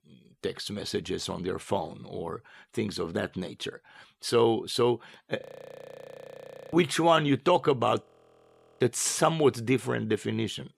Text messages on their phone or things of that nature. So, so uh, which one you talk about, a somewhat different definition.